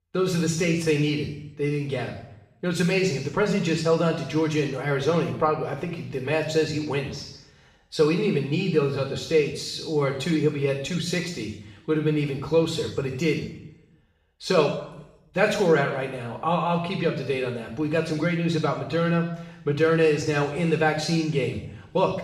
those are the states they needed. They didn't get him. You know, it's amazing. If the president just held on to Georgia and Arizona, he probably I think the math says he wins. So he didn't even need those other states. Or two, he'll be at two hundred and sixty. Would have been even closer, but it didn't. So that's where we're at right now. I'll, I'll keep you up to date on that. But we have got some great news about Moderna. Moderna is now in the vaccine game. Look,